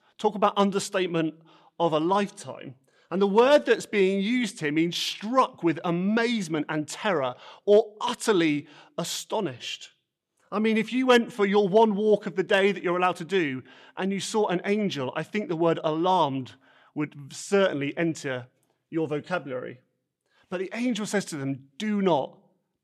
Talk about understatement of a lifetime. And the word that's being used here means struck with amazement and terror or utterly astonished. I mean, if you went for your one walk of the day that you're allowed to do and you saw an angel, I think the word alarmed would certainly enter your vocabulary. But the angel says to them, Do not